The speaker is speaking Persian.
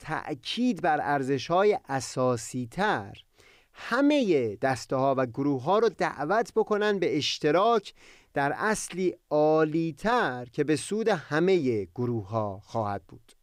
بر ارزش های اساسی تر همه دسته ها و گروه ها رو دعوت بکنن به اشتراک در اصلی عالی تر که به سود همه گروه ها خواهد بود